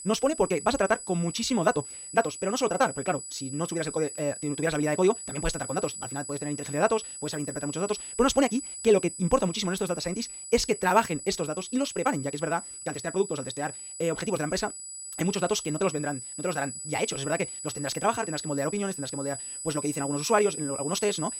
Nos pone porque vas a tratar con muchísimo dato datos, pero no solo tratar, porque claro, si no tuvieras el code, eh, tuvieras la habilidad de código, también puedes tratar con datos. Al final puedes tener inteligencia de datos, puedes saber interpretar muchos datos. Pues nos pone aquí que lo que importa muchísimo en estos data scientists es que trabajen estos datos y los preparen, ya que es verdad que al testear productos, al testear eh, objetivos de la empresa hay muchos datos que no te los vendrán, no te los darán ya hechos. Es verdad que los tendrás que trabajar, tendrás que moldear opiniones, tendrás que moldear, pues lo que dicen algunos usuarios, en los, algunos tests, ¿no?